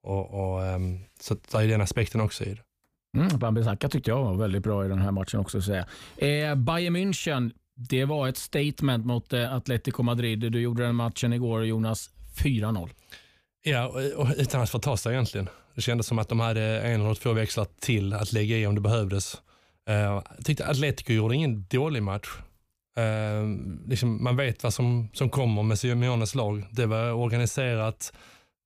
Och, och, så det är den aspekten också i det. Mm, tyckte jag var väldigt bra i den här matchen också, så eh, Bayern München, det var ett statement mot eh, Atletico Madrid. Du gjorde den matchen igår, Jonas. 4-0. Ja, yeah, och utan att få ta sig egentligen. Det kändes som att de hade en eller två växlar till att lägga i om det behövdes. Uh, jag tyckte Atletico gjorde ingen dålig match. Uh, liksom man vet vad som, som kommer med Simeones lag. Det var organiserat,